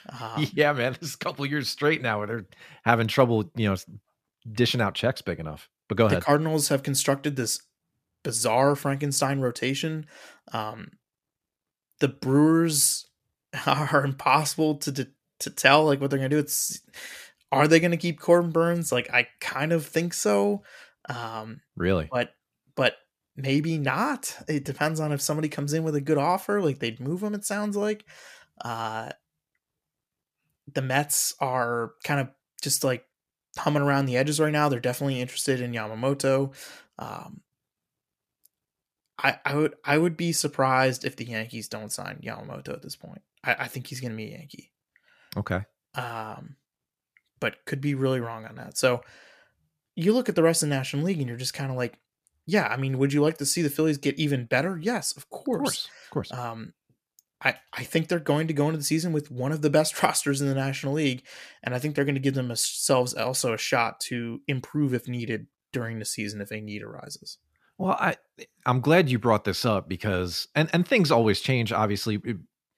yeah, man, It's a couple of years straight now where they're having trouble. You know, dishing out checks big enough. But go the ahead. The Cardinals have constructed this bizarre Frankenstein rotation. Um, the Brewers are impossible to to, to tell like what they're going to do. It's are they going to keep Corbin Burns? Like I kind of think so. Um, really, but but maybe not it depends on if somebody comes in with a good offer like they'd move them it sounds like uh the mets are kind of just like humming around the edges right now they're definitely interested in yamamoto um i i would i would be surprised if the yankees don't sign yamamoto at this point i i think he's gonna be a yankee okay um but could be really wrong on that so you look at the rest of the national league and you're just kind of like yeah, I mean, would you like to see the Phillies get even better? Yes, of course. Of course. Of course. Um, I I think they're going to go into the season with one of the best rosters in the National League, and I think they're going to give themselves also a shot to improve if needed during the season if a need arises. Well, I I'm glad you brought this up because and and things always change, obviously.